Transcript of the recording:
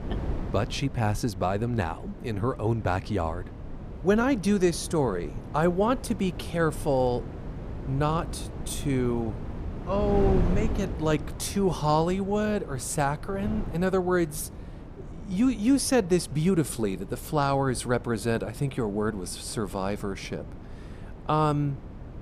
but she passes by them now in her own backyard. When I do this story, I want to be careful not to, oh, make it like too Hollywood or saccharine. In other words, you, you said this beautifully that the flowers represent, I think your word was survivorship. Um